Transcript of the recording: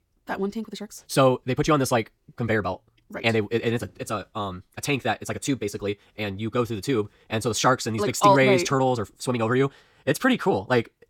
that one tank with the sharks so they put you on this like conveyor belt right and they, it, and it's a it's a um a tank that it's like a tube basically and you go through the tube and so the sharks and these like big stingrays all, right. turtles are swimming over you it's pretty cool like